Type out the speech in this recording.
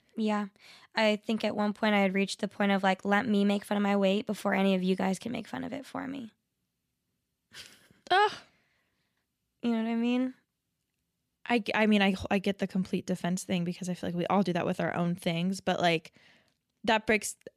Yeah, I think at one point I had reached the point of like let me make fun of my weight before any of you guys can make fun of it for me. Oh, you know what I mean. I I mean I I get the complete defense thing because I feel like we all do that with our own things, but like. That breaks, th-